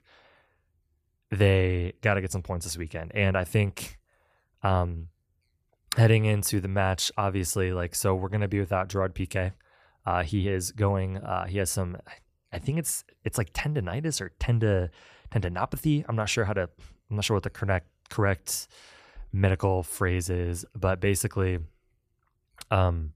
they gotta get some points this weekend and i think um heading into the match obviously like so we're gonna be without gerard pique uh he is going uh he has some i think it's it's like tendinitis or tendo tendinopathy i'm not sure how to i'm not sure what the correct corrects medical phrases, but basically um